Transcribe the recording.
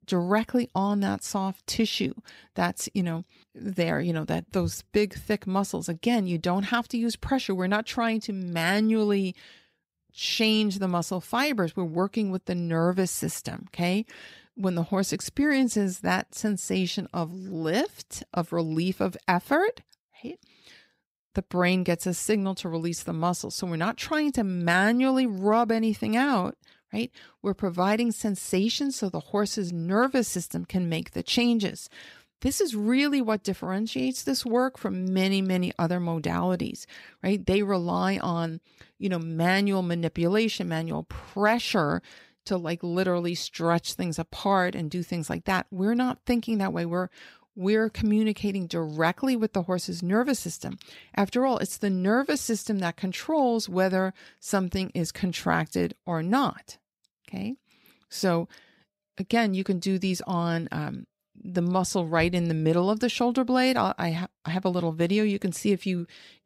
directly on that soft tissue. That's you know there, you know that those big thick muscles. Again, you don't have to use pressure. We're not trying to manually change the muscle fibers. We're working with the nervous system. Okay, when the horse experiences that sensation of lift, of relief, of effort, right? the brain gets a signal to release the muscles. So we're not trying to manually rub anything out. Right? We're providing sensations so the horse's nervous system can make the changes. This is really what differentiates this work from many, many other modalities, right? They rely on, you know, manual manipulation, manual pressure to like literally stretch things apart and do things like that. We're not thinking that way. We're, we're communicating directly with the horse's nervous system after all it's the nervous system that controls whether something is contracted or not okay so again you can do these on um, the muscle right in the middle of the shoulder blade I, I have a little video you can see if you